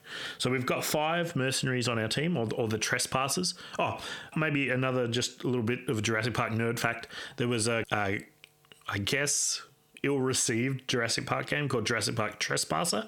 so we've got five mercenaries on our team or the trespassers oh maybe another just a little bit of a jurassic park nerd fact there was a, a i guess ill-received jurassic park game called jurassic park trespasser